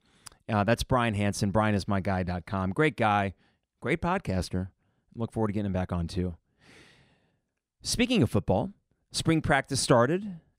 uh, that's brian hanson brian is my guy.com great guy great podcaster look forward to getting him back on too speaking of football spring practice started